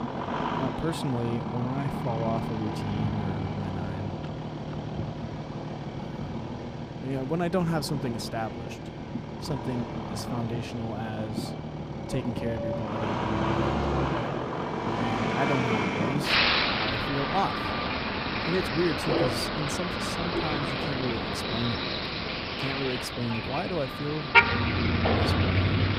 uh, personally, when I fall off a routine or when I'm, um, when I don't have something established, something as foundational as taking care of your body and your mind. When I don't have those, I feel off. And it's weird too, because in some sometimes you can't really explain it. You can't really explain like why do I feel this way?